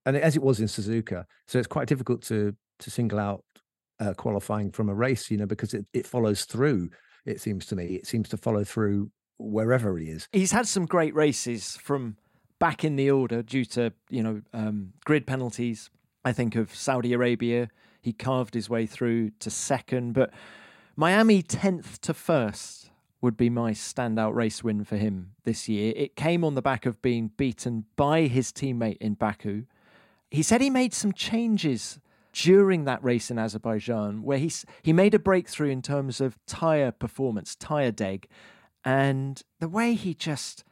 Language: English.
and as it was in Suzuka, so it's quite difficult to to single out uh, qualifying from a race, you know, because it it follows through. It seems to me it seems to follow through wherever he is. He's had some great races from back in the order due to you know um, grid penalties. I think of Saudi Arabia, he carved his way through to second, but Miami tenth to first would be my standout race win for him this year. It came on the back of being beaten by his teammate in Baku. He said he made some changes during that race in Azerbaijan where he's, he made a breakthrough in terms of tyre performance, tyre deg. And the way he just